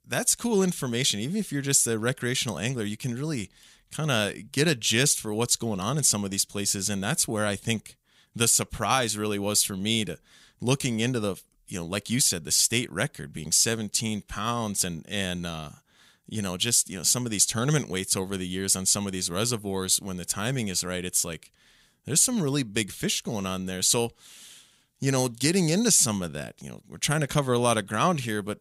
that's cool information even if you're just a recreational angler you can really kind of get a gist for what's going on in some of these places and that's where i think the surprise really was for me to looking into the you know like you said the state record being 17 pounds and and uh, you know just you know some of these tournament weights over the years on some of these reservoirs when the timing is right it's like there's some really big fish going on there so you know getting into some of that you know we're trying to cover a lot of ground here but